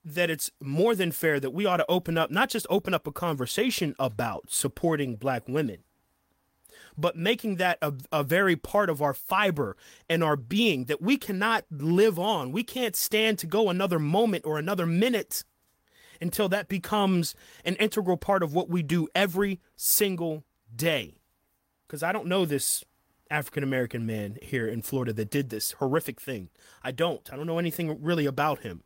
that it's more than fair that we ought to open up not just open up a conversation about supporting black women but making that a, a very part of our fiber and our being that we cannot live on. We can't stand to go another moment or another minute until that becomes an integral part of what we do every single day. Because I don't know this African American man here in Florida that did this horrific thing. I don't. I don't know anything really about him.